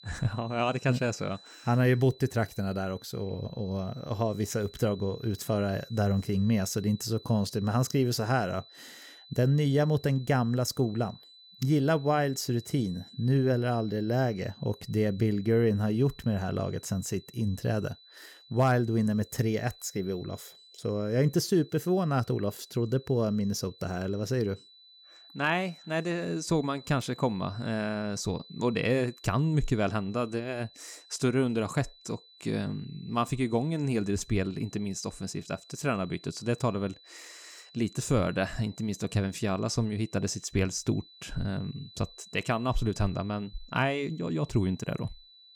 Ja, det kanske är så. Ja. Han har ju bott i trakterna där också och, och har vissa uppdrag att utföra där omkring med. Så det är inte så konstigt. Men han skriver så här då. Den nya mot den gamla skolan. Gilla Wilds rutin, nu eller aldrig-läge och det Bill Gurin har gjort med det här laget sen sitt inträde. Wild vinner med 3-1 skriver Olof. Så jag är inte superförvånad att Olof trodde på Minnesota här, eller vad säger du? Nej, nej det såg man kanske komma eh, så. Och det kan mycket väl hända, det är större under har skett och eh, man fick igång en hel del spel, inte minst offensivt efter tränarbytet, så det talar väl lite för det, inte minst av Kevin Fjalla som ju hittade sitt spel stort. Så att det kan absolut hända, men nej, jag, jag tror inte det då.